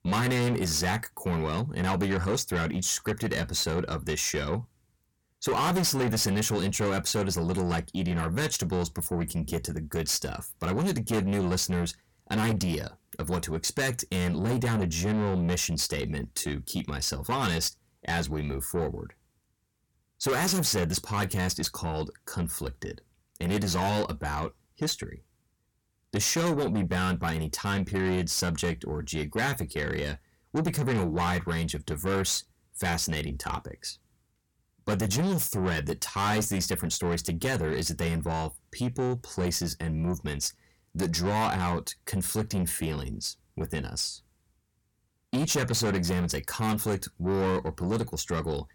My name is Zach Cornwell, and I'll be your host throughout each scripted episode of this show. So, obviously, this initial intro episode is a little like eating our vegetables before we can get to the good stuff, but I wanted to give new listeners an idea of what to expect and lay down a general mission statement to keep myself honest as we move forward. So, as I've said, this podcast is called Conflicted, and it is all about history. The show won't be bound by any time period, subject, or geographic area. We'll be covering a wide range of diverse, fascinating topics. But the general thread that ties these different stories together is that they involve people, places, and movements that draw out conflicting feelings within us. Each episode examines a conflict, war, or political struggle.